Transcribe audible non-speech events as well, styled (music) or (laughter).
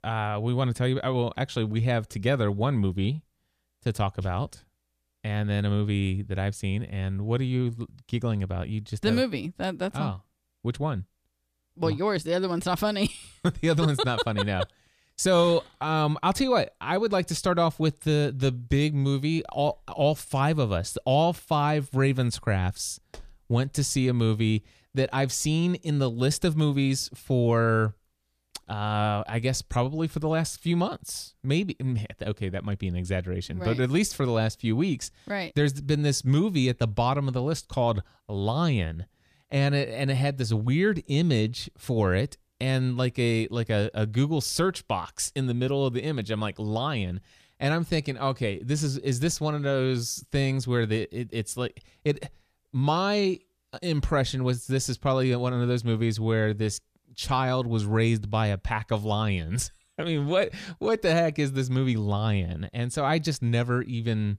uh we want to tell you about. well actually we have together one movie to talk about and then a movie that i've seen and what are you giggling about you just the have, movie that that's oh all. which one well oh. yours the other one's not funny (laughs) (laughs) the other one's not funny now so um i'll tell you what i would like to start off with the the big movie all all five of us all five ravenscrafts went to see a movie that i've seen in the list of movies for uh, I guess probably for the last few months, maybe okay, that might be an exaggeration, right. but at least for the last few weeks, right. there's been this movie at the bottom of the list called Lion, and it and it had this weird image for it, and like a like a, a Google search box in the middle of the image. I'm like Lion, and I'm thinking, okay, this is is this one of those things where the it, it's like it. My impression was this is probably one of those movies where this child was raised by a pack of lions. I mean, what, what the heck is this movie Lion? And so I just never even